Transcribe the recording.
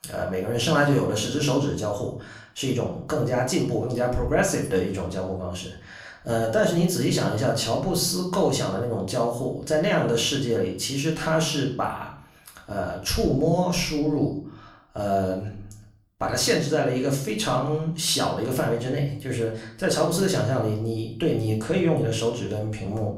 呃，每个人生来就有的十只手指交互，是一种更加进步、更加 progressive 的一种交互方式。呃，但是你仔细想一下，乔布斯构想的那种交互，在那样的世界里，其实他是把呃触摸输入，呃，把它限制在了一个非常小的一个范围之内。就是在乔布斯的想象里，你对你可以用你的手指跟屏幕